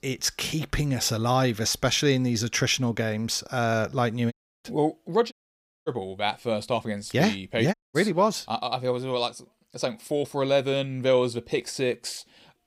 it's keeping us alive, especially in these attritional games uh, like New England. Well, Rogers terrible that first half against yeah, the Patriots. Yeah, really was. I, I think it was like four for 11. There was the pick six.